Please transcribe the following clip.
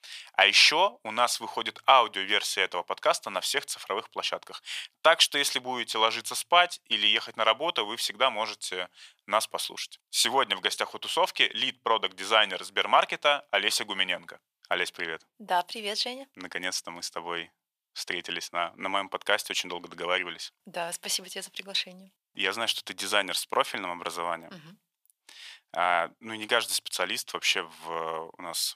А еще у нас выходит аудиоверсия этого подкаста на всех цифровых площадках. Так что если будете ложиться спать или ехать на работу, вы всегда можете нас послушать. Сегодня в гостях у тусовки лид-продакт-дизайнер Сбермаркета Олеся Гумененко. Олесь, привет. Да, привет, Женя. Наконец-то мы с тобой встретились на, на моем подкасте, очень долго договаривались. Да, спасибо тебе за приглашение. Я знаю, что ты дизайнер с профильным образованием. Угу. А, ну и не каждый специалист вообще в, у нас